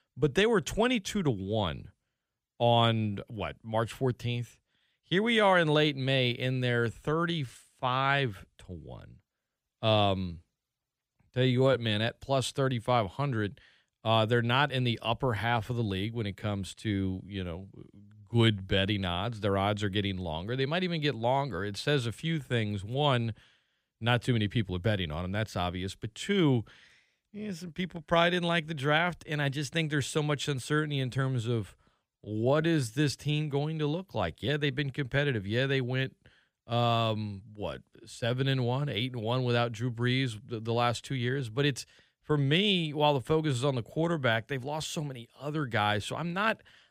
But they were twenty-two to one on what, March fourteenth. Here we are in late May in their thirty-five to one. Um tell you what, man, at plus thirty five hundred, uh, they're not in the upper half of the league when it comes to, you know, Good betting odds. Their odds are getting longer. They might even get longer. It says a few things. One, not too many people are betting on them. That's obvious. But two, yeah, some people probably didn't like the draft. And I just think there's so much uncertainty in terms of what is this team going to look like. Yeah, they've been competitive. Yeah, they went um, what seven and one, eight and one without Drew Brees the, the last two years. But it's for me, while the focus is on the quarterback, they've lost so many other guys. So I'm not.